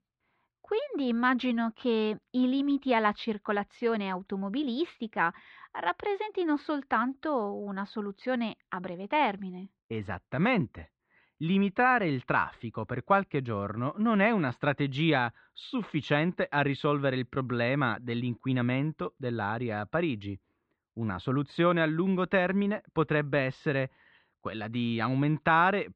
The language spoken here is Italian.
Quindi immagino che i limiti alla circolazione automobilistica rappresentino soltanto una soluzione a breve termine. Esattamente. Limitare il traffico per qualche giorno non è una strategia sufficiente a risolvere il problema dell'inquinamento dell'aria a Parigi. Una soluzione a lungo termine potrebbe essere quella di aumentare